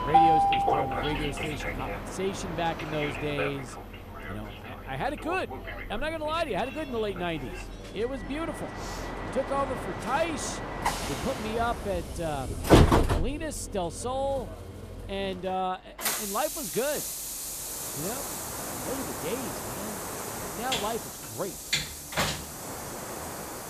Radios. It was part of my radio station compensation back in those days. You know, I, I had it good. I'm not going to lie to you. I had it good in the late nineties. It was beautiful. Took over for Taish. They put me up at Colinas um, del Sol, and uh, and and life was good. You know, those are the days, man. But now life is great. Um, you know,